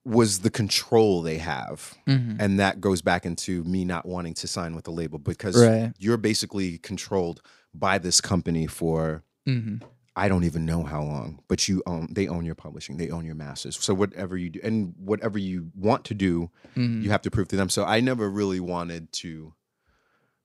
was the control they have. Mm-hmm. And that goes back into me not wanting to sign with the label because right. you're basically controlled by this company for. Mm-hmm i don't even know how long but you own they own your publishing they own your masters so whatever you do and whatever you want to do mm-hmm. you have to prove to them so i never really wanted to